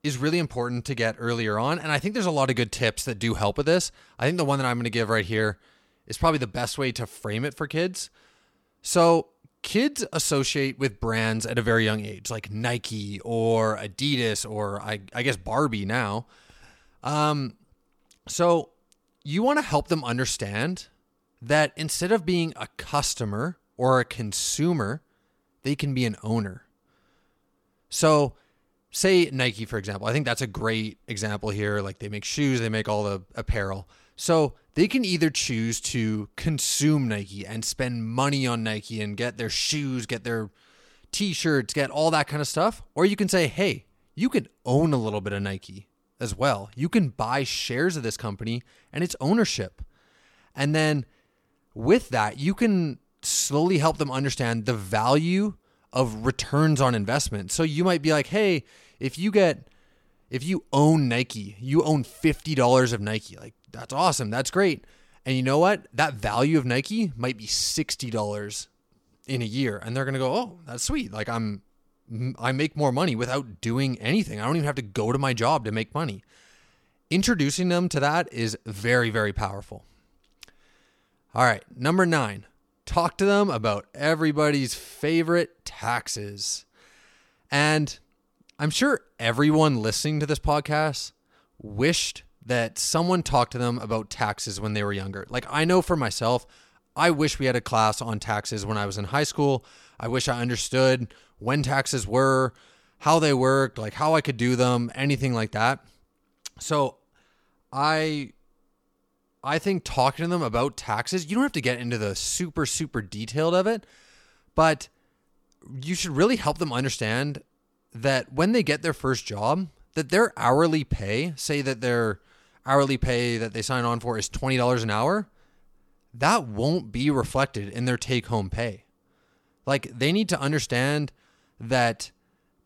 is really important to get earlier on. And I think there's a lot of good tips that do help with this. I think the one that I'm going to give right here is probably the best way to frame it for kids. So Kids associate with brands at a very young age, like Nike or Adidas, or I, I guess Barbie now. Um, so, you want to help them understand that instead of being a customer or a consumer, they can be an owner. So, say Nike, for example, I think that's a great example here. Like, they make shoes, they make all the apparel. So, they can either choose to consume Nike and spend money on Nike and get their shoes, get their t-shirts, get all that kind of stuff, or you can say, "Hey, you can own a little bit of Nike as well. You can buy shares of this company and it's ownership." And then with that, you can slowly help them understand the value of returns on investment. So, you might be like, "Hey, if you get if you own Nike, you own $50 of Nike, like that's awesome. That's great. And you know what? That value of Nike might be $60 in a year and they're going to go, "Oh, that's sweet. Like I'm I make more money without doing anything. I don't even have to go to my job to make money." Introducing them to that is very, very powerful. All right, number 9. Talk to them about everybody's favorite taxes. And I'm sure everyone listening to this podcast wished that someone talked to them about taxes when they were younger like i know for myself i wish we had a class on taxes when i was in high school i wish i understood when taxes were how they worked like how i could do them anything like that so i i think talking to them about taxes you don't have to get into the super super detailed of it but you should really help them understand that when they get their first job that their hourly pay say that they're hourly pay that they sign on for is twenty dollars an hour that won't be reflected in their take-home pay like they need to understand that